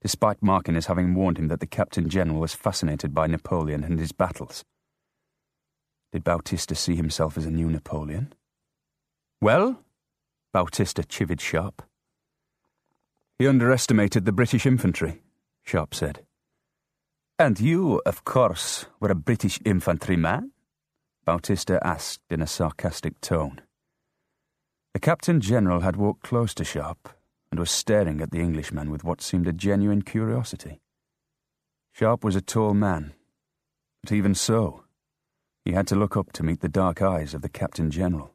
despite Markinus having warned him that the captain general was fascinated by napoleon and his battles. did bautista see himself as a new napoleon? "well?" bautista chivied sharp. "he underestimated the british infantry," sharp said. "and you, of course, were a british infantryman?" Bautista asked in a sarcastic tone. The Captain General had walked close to Sharp and was staring at the Englishman with what seemed a genuine curiosity. Sharp was a tall man, but even so, he had to look up to meet the dark eyes of the Captain General.